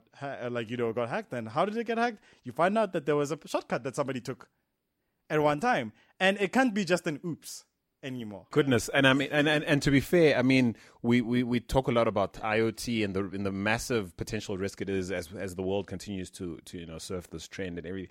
ha- like you know got hacked. and how did it get hacked? You find out that there was a shortcut that somebody took. At one time, and it can't be just an oops anymore. Goodness, right? and I mean, and, and, and to be fair, I mean, we, we we talk a lot about IoT and the in the massive potential risk it is as as the world continues to to you know surf this trend and